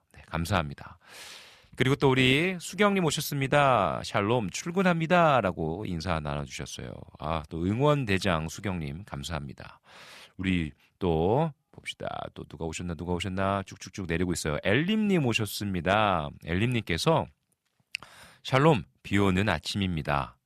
네, 감사합니다. 그리고 또 우리 수경님 오셨습니다. 샬롬 출근합니다. 라고 인사 나눠주셨어요. 아또 응원 대장 수경님 감사합니다. 우리 또 봅시다. 또 누가 오셨나? 누가 오셨나? 쭉쭉쭉 내리고 있어요. 엘림님 오셨습니다. 엘림님께서 샬롬 비 오는 아침입니다.